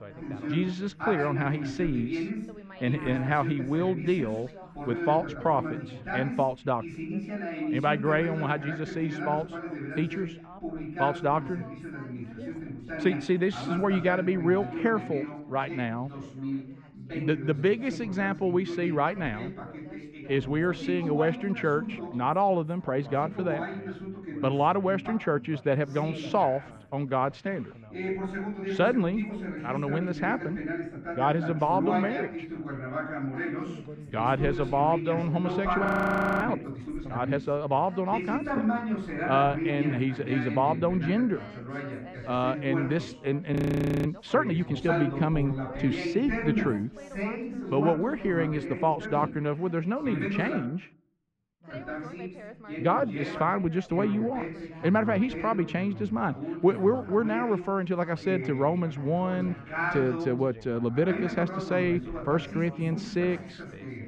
Jesus is clear on how he sees and and how he will deal with. With false prophets and false doctrine. Anybody gray on how Jesus sees false teachers, false doctrine? See, see this is where you got to be real careful right now. The, the biggest example we see right now is we are seeing a Western church, not all of them, praise God for that, but a lot of Western churches that have gone soft on God's standard. Suddenly, I don't know when this happened, God has involved on marriage. God has evolved on homosexuality. God has uh, evolved on all kinds of things. Uh, and he's, he's evolved on gender. Uh, and this, and, and certainly you can still be coming to seek the truth. But what we're hearing is the false doctrine of, well, there's no need to change. God is fine with just the way you are. As a matter of fact, He's probably changed His mind. We're, we're, we're now referring to, like I said, to Romans 1, to, to what Leviticus has to say, 1 Corinthians 6.